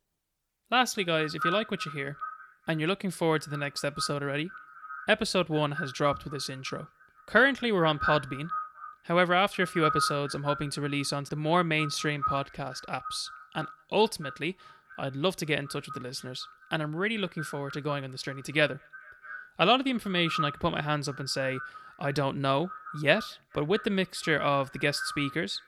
Lastly, guys, if you like what you hear and you're looking forward to the next episode already, episode one has dropped with this intro. Currently, we're on Podbean. However, after a few episodes, I'm hoping to release onto the more mainstream podcast apps. And ultimately, I'd love to get in touch with the listeners. And I'm really looking forward to going on this journey together. A lot of the information I could put my hands up and say, I don't know yet. But with the mixture of the guest speakers